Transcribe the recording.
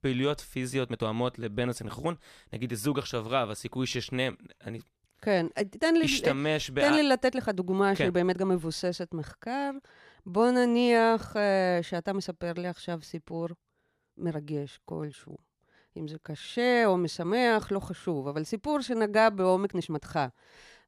פעילויות פיזיות מתואמות לבין הסנכרון? נגיד זה זוג עכשיו רב, הסיכוי ששניהם, אני... כן, כן. בע... תן לי לתת לך דוגמה שבאמת גם מבוססת מחקר. בוא נניח uh, שאתה מספר לי עכשיו סיפור מרגש כלשהו. אם זה קשה או משמח, לא חשוב, אבל סיפור שנגע בעומק נשמתך.